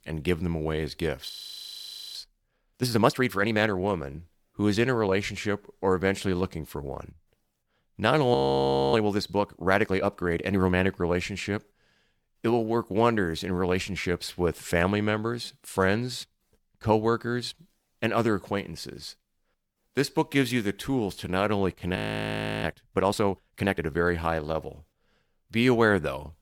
and give them away as gifts. This is a must read for any man or woman who is in a relationship or eventually looking for one. Not only will this book radically upgrade any romantic relationship, it will work wonders in relationships with family members, friends, coworkers, and other acquaintances. This book gives you the tools to not only connect, but also connect at a very high level. Be aware though,